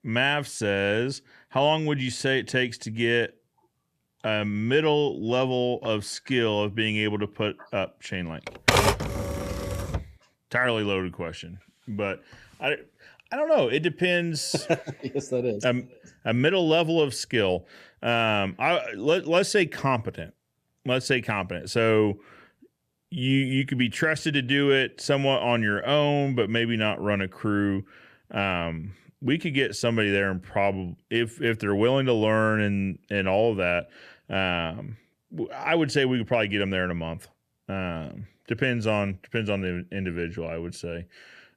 Mav says, "How long would you say it takes to get a middle level of skill of being able to put up chain link?" Entirely loaded question, but I I don't know. It depends. yes, that is a, a middle level of skill. Um, I let, let's say competent. Let's say competent. So. You, you could be trusted to do it somewhat on your own, but maybe not run a crew. Um, we could get somebody there and probably if, if they're willing to learn and and all of that, um, I would say we could probably get them there in a month. Um, depends on depends on the individual, I would say,